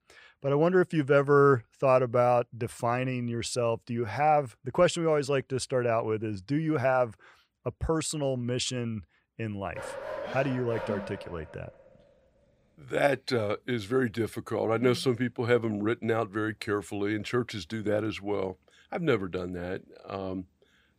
But I wonder if you've ever thought about defining yourself. Do you have the question we always like to start out with is Do you have a personal mission? In life, how do you like to articulate that? That uh, is very difficult. I know some people have them written out very carefully, and churches do that as well. I've never done that. Um,